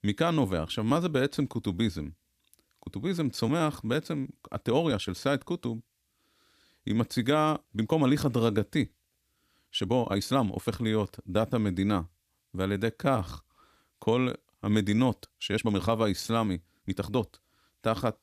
מכאן נובע, עכשיו, מה זה בעצם קוטוביזם? קוטוביזם צומח, בעצם התיאוריה של סאייד קוטוב, היא מציגה במקום הליך הדרגתי, שבו האסלאם הופך להיות דת המדינה, ועל ידי כך כל המדינות שיש במרחב האסלאמי מתאחדות. תחת,